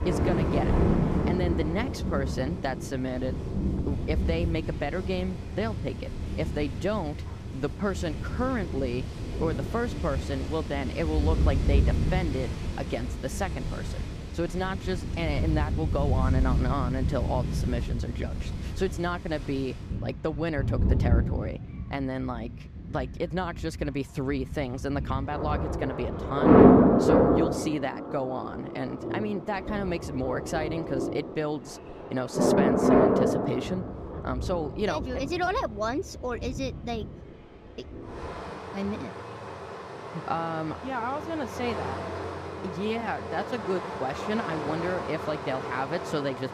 is going to get it, and then the next person that submitted, if they make a better game, they'll take it. If they don't, the person currently or the first person will then it will look like they defended. Against the second person, so it's not just and, and that will go on and on and on until all the submissions are judged. So it's not going to be like the winner took the territory, and then like like it's not just going to be three things in the combat log. It's going to be a ton, so you'll see that go on. And I mean, that kind of makes it more exciting because it builds you know suspense and anticipation. Um, so you know, Andrew, is it all at once or is it like, like wait a minute? Um, yeah, I was gonna say that. Yeah, that's a good question. I wonder if, like, they'll have it so they just